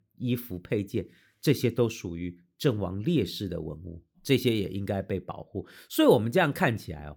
衣服配件，这些都属于阵亡烈士的文物。这些也应该被保护，所以我们这样看起来哦